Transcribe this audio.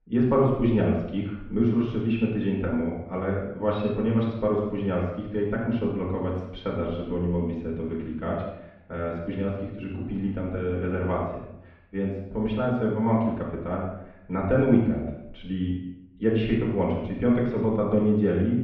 jest paru spóźnialskich, my już ruszyliśmy tydzień temu, ale właśnie, ponieważ jest paru spóźnialskich, to ja i tak muszę odblokować sprzedaż, żeby oni mogli sobie to wyklikać, spóźnialskich, którzy kupili tam te rezerwacje. Więc pomyślałem sobie, bo mam kilka pytań, na ten weekend, czyli ja dzisiaj to włączę, czyli piątek, sobota do niedzieli.